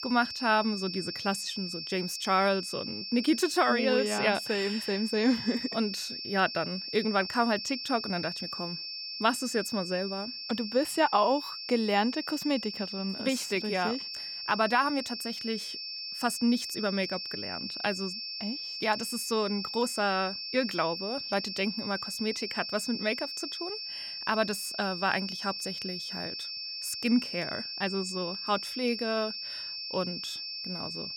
gemacht haben, so diese klassischen so James Charles und Nikki-Tutorials. Oh ja, ja, same, same, same. Und ja, dann, irgendwann kam halt TikTok und dann dachte ich mir, komm, mach es jetzt mal selber. Und du bist ja auch gelernte Kosmetikerin. Richtig, richtig, ja. Aber da haben wir tatsächlich fast nichts über Make-up gelernt. Also, echt? Ja, das ist so ein großer Irrglaube. Leute denken immer, Kosmetik hat was mit Make-up zu tun, aber das äh, war eigentlich hauptsächlich halt Skincare, also so Hautpflege. Und genauso.